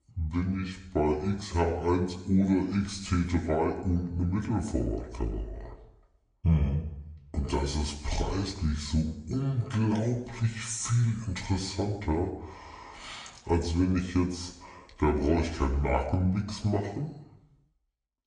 bin ich bei XH1 oder XT3 und eine Mittelformatkamera. Hm. Und das ist preislich so unglaublich viel interessanter, als wenn ich jetzt, da brauche ich keinen Markenmix machen.